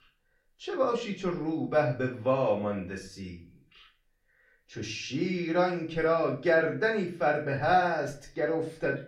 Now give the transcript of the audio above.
چه باشی چو روبه به وامانده سی چو شیران کرا گردنی فربه هست گر افتد